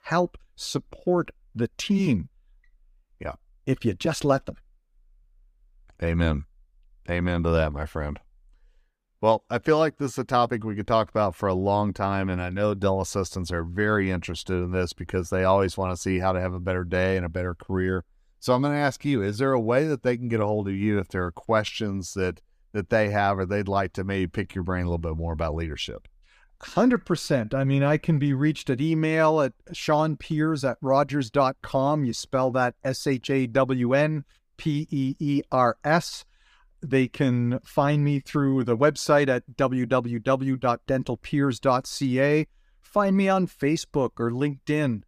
help support the team yeah if you just let them amen amen to that my friend well i feel like this is a topic we could talk about for a long time and i know dell assistants are very interested in this because they always want to see how to have a better day and a better career so i'm going to ask you is there a way that they can get a hold of you if there are questions that that they have or they'd like to maybe pick your brain a little bit more about leadership 100% i mean i can be reached at email at seanpeers at rogers.com you spell that s h a w n p e e r s. They can find me through the website at www.dentalpeers.ca. Find me on Facebook or LinkedIn,